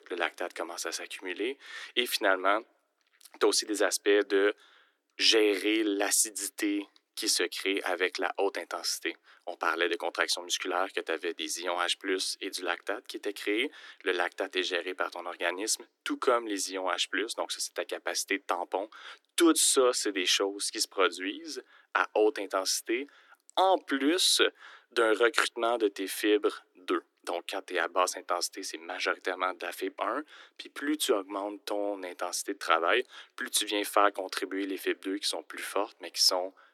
le lactate commence à s'accumuler. Et finalement, tu as aussi des aspects de gérer l'acidité qui se crée avec la haute intensité. On parlait de contraction musculaire, que tu avais des ions H+, et du lactate qui était créé. Le lactate est géré par ton organisme, tout comme les ions H+. Donc, ça, c'est ta capacité de tampon. Tout ça, c'est des choses qui se produisent à haute intensité, en plus d'un recrutement de tes fibres 2. Donc, quand tu es à basse intensité, c'est majoritairement de la fibre 1. Puis, plus tu augmentes ton intensité de travail, plus tu viens faire contribuer les fibres 2, qui sont plus fortes, mais qui sont...